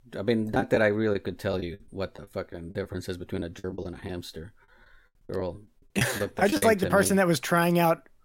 I mean, not that I really could tell you what the fucking difference is between a gerbil and a hamster. They're all. The I same just like the me. person that was trying out